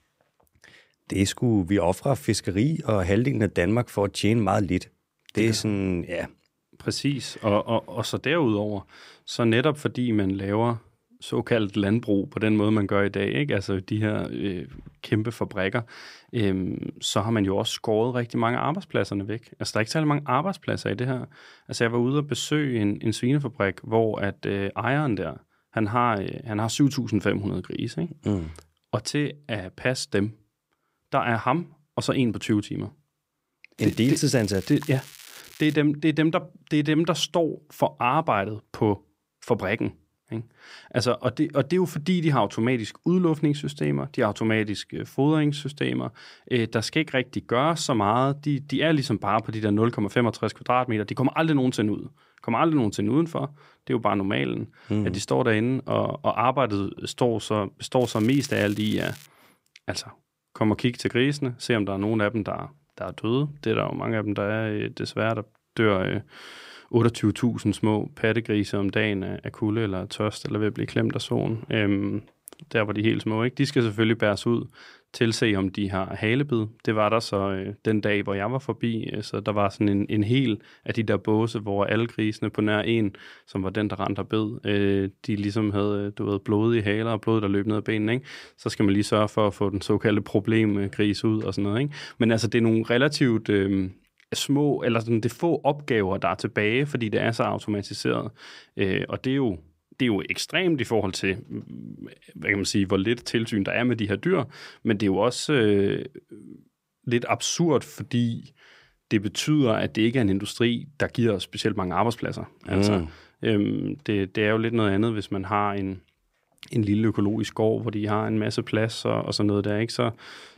Det skulle vi ofre fiskeri og halvdelen af Danmark for at tjene meget lidt. Det ja. er sådan, ja. Præcis, og, og, og så derudover, så netop fordi man laver såkaldt landbrug på den måde, man gør i dag, ikke? Altså de her øh, kæmpe fabrikker, øh, så har man jo også skåret rigtig mange arbejdspladserne væk. Altså der er ikke særlig mange arbejdspladser i det her. Altså jeg var ude og besøge en, en svinefabrik, hvor at, øh, ejeren der, han har øh, han har 7.500 grise, ikke? Mm. Og til at passe dem, der er ham, og så en på 20 timer. En deltidsansat, ja. Det er dem, der står for arbejdet på fabrikken. Okay. Altså, og, det, og det er jo fordi, de har automatisk udluftningssystemer, de har automatisk øh, fodringssystemer, øh, der skal ikke rigtig gøre så meget. De, de er ligesom bare på de der 0,65 kvadratmeter. De kommer aldrig nogensinde ud. kommer aldrig nogensinde udenfor. Det er jo bare normalen, mm-hmm. at de står derinde, og, og arbejdet står så, står så mest af alt i at altså, komme og kigge til grisene, se om der er nogen af dem, der, der er døde. Det er der jo mange af dem, der er øh, desværre, der dør... Øh, 28.000 små pattegrise om dagen er kulde eller tørst, eller ved at blive klemt af solen. Øhm, der var de helt små. Ikke? De skal selvfølgelig bæres ud til at se, om de har halebid. Det var der så øh, den dag, hvor jeg var forbi. Øh, så der var sådan en, en, hel af de der båse, hvor alle grisene på nær en, som var den, der rendte bed, øh, de ligesom havde du i haler og blod, der løb ned ad benene. Så skal man lige sørge for at få den såkaldte problemgris ud og sådan noget. Ikke? Men altså, det er nogle relativt... Øh, små, eller sådan det få opgaver, der er tilbage, fordi det er så automatiseret. Øh, og det er, jo, det er jo ekstremt i forhold til, hvad kan man sige, hvor lidt tilsyn der er med de her dyr, men det er jo også øh, lidt absurd, fordi det betyder, at det ikke er en industri, der giver os specielt mange arbejdspladser. Mm. Altså, øh, det, det er jo lidt noget andet, hvis man har en en lille økologisk gård, hvor de har en masse plads og, og sådan noget der, ikke? Så,